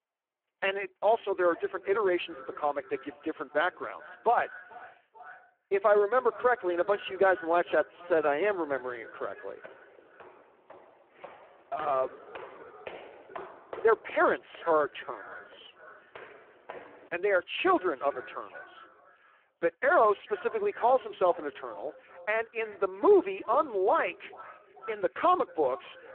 And it also there are different iterations of the comic that give different backgrounds. But if I remember correctly, and a bunch of you guys in the live chat said I am remembering it correctly. Um uh, their parents are Eternals. And they are children of Eternals. But Eros specifically calls himself an Eternal. And in the movie, unlike in the comic books,